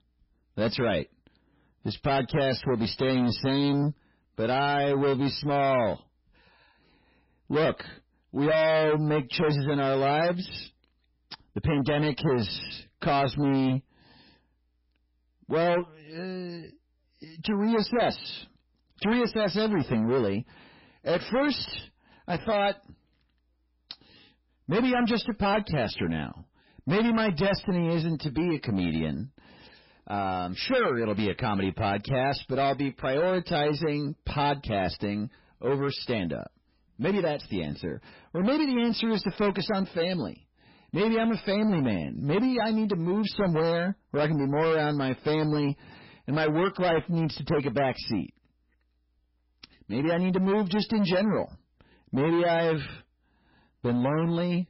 That's right. This podcast will be staying the same, but I will be small. Look, we all make choices in our lives. The pandemic has caused me, well, uh, to reassess, to reassess everything, really. At first, I thought maybe I'm just a podcaster now. Maybe my destiny isn't to be a comedian. Um, sure, it'll be a comedy podcast, but I'll be prioritizing podcasting over stand up. Maybe that's the answer. Or maybe the answer is to focus on family. Maybe I'm a family man. Maybe I need to move somewhere where I can be more around my family and my work life needs to take a back seat. Maybe I need to move just in general. Maybe I've been lonely